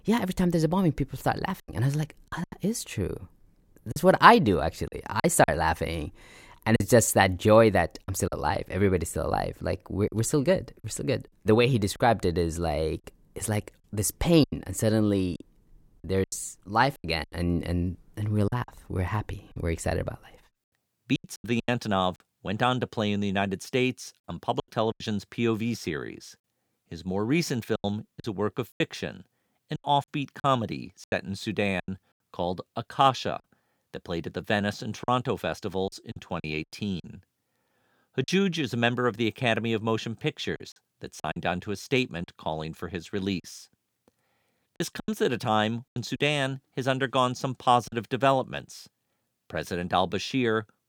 Yeah, every time there's a bombing, people start laughing. And I was like, Oh, that is true. That's what I do actually. I start laughing. And it's just that joy that I'm still alive. Everybody's still alive. Like we're we're still good. We're still good. The way he described it is like it's like this pain and suddenly there's life again, and, and, and we laugh. We're happy. We're excited about life. Beats of the Antonov went on to play in the United States on public television's POV series. His more recent film is a work of fiction, an offbeat comedy set in Sudan called Akasha that played at the Venice and Toronto festivals in 2018. Hajuj is a member of the Academy of Motion Pictures that signed on to a statement calling for his release. This comes at a time when Sudan has undergone some positive developments. President al Bashir